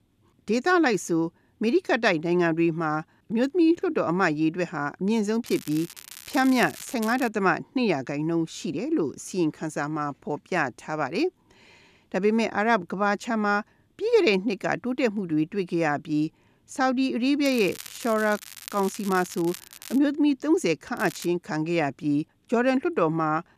်။ဒေတာလိုက်စုအမေရိကန်နိုင်ငံတွေမှာအမျိုးသမီးလူ့တော်အမှရေးတွေဟာအမြင့်ဆုံးဖြစ်ပြီးပြ мян ဆင်ငါးတက်တမှ200ခိုင်နှုန်းရှိတယ်လို့စီရင်ခံစားမှာဖော်ပြထားပါတယ်။ဒါ့ပေမဲ့အာရပ်ကဘာချာမှာပြည်ရဲ1ကတူတက်မှုတွေတွေ့ခဲ့ရပြီးဆော်ဒီအာရေဗျရဲ့ရှော်ရာကောင်စီမှဆိုအမျိုးသမီး30ခန့်အချင်းခံခဲ့ရပြီးဂျော်ဒန်တွတ်တော်မှာ